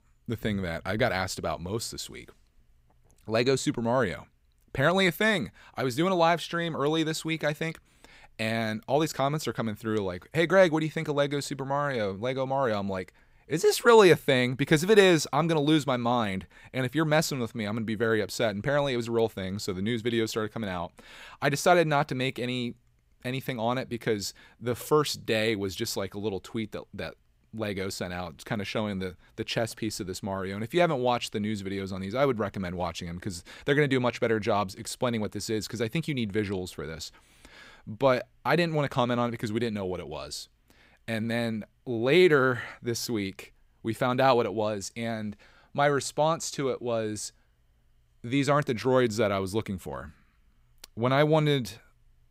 the thing that I got asked about most this week Lego Super Mario. Apparently a thing. I was doing a live stream early this week, I think, and all these comments are coming through like, "Hey Greg, what do you think of Lego Super Mario? Lego Mario?" I'm like, "Is this really a thing? Because if it is, I'm going to lose my mind. And if you're messing with me, I'm going to be very upset." And apparently it was a real thing, so the news videos started coming out. I decided not to make any anything on it because the first day was just like a little tweet that that lego sent out kind of showing the, the chess piece of this mario and if you haven't watched the news videos on these i would recommend watching them because they're going to do much better jobs explaining what this is because i think you need visuals for this but i didn't want to comment on it because we didn't know what it was and then later this week we found out what it was and my response to it was these aren't the droids that i was looking for when i wanted